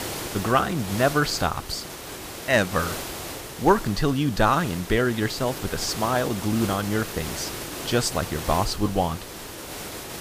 The grind never stops. Ever. Work until you die and bury yourself with a smile glued on your face, just like your boss would want.